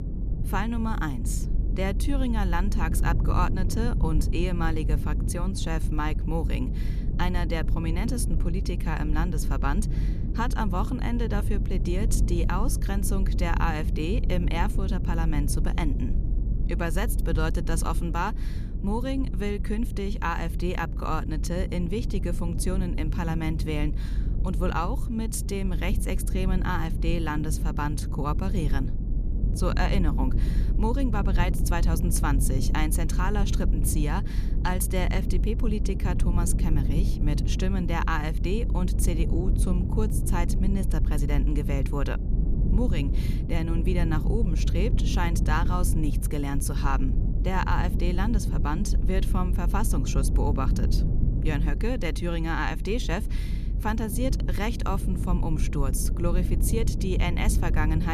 Fall Nummer 1. Der Thüringer Landtagsabgeordnete und ehemalige Fraktionschef Mike Moring, einer der prominentesten Politiker im Landesverband, hat am Wochenende dafür plädiert, die Ausgrenzung der AfD im Erfurter Parlament zu beenden. Übersetzt bedeutet das offenbar, Moring will künftig AfD-Abgeordnete in wichtige Funktionen im Parlament wählen und wohl auch mit dem rechtsextremen AfD-Landesverband kooperieren. Zur Erinnerung, Moring war bereits 2020 ein zentraler Strippenzieher, als der FDP-Politiker Thomas Kemmerich mit Stimmen der AfD und CDU zum Kurzzeitministerpräsidenten gewählt wurde. Moring, der nun wieder nach oben strebt, scheint daraus nichts gelernt zu haben. Der AfD-Landesverband wird vom Verfassungsschutz beobachtet. Björn Höcke, der Thüringer AfD-Chef, fantasiert recht offen vom Umsturz, glorifiziert die